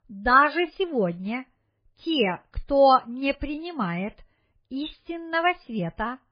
Даже сегодня те, кто не принимает истинного света,